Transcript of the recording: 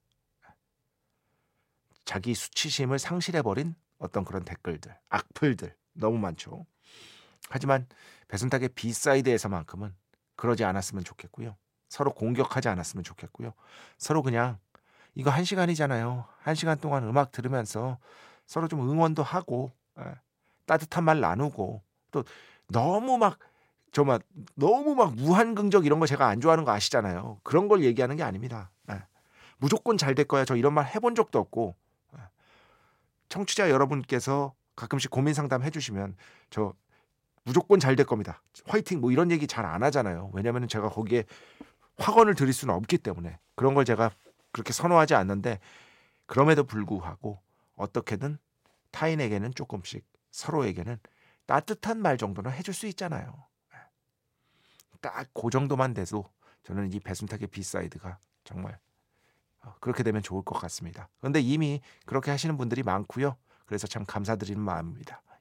자기 수치심을 상실해버린 어떤 그런 댓글들, 악플들 너무 많죠. 하지만 배선탁의 비사이드에서만큼은 그러지 않았으면 좋겠고요, 서로 공격하지 않았으면 좋겠고요, 서로 그냥 이거 한 시간이잖아요, 한 시간 동안 음악 들으면서 서로 좀 응원도 하고 따뜻한 말 나누고 또 너무 막저막 막, 너무 막 무한긍적 이런 거 제가 안 좋아하는 거 아시잖아요. 그런 걸 얘기하는 게 아닙니다. 무조건 잘될 거야. 저 이런 말 해본 적도 없고 청취자 여러분께서. 가끔씩 고민 상담 해주시면 저 무조건 잘될 겁니다. 화이팅 뭐 이런 얘기 잘안 하잖아요. 왜냐면 제가 거기에 확언을 드릴 수는 없기 때문에 그런 걸 제가 그렇게 선호하지 않는데 그럼에도 불구하고 어떻게든 타인에게는 조금씩 서로에게는 따뜻한 말 정도는 해줄 수 있잖아요. 딱그 정도만 돼도 저는 이 배숨탁의 비사이드가 정말 그렇게 되면 좋을 것 같습니다. 그런데 이미 그렇게 하시는 분들이 많고요. 그래서 참 감사드리는 마음입니다.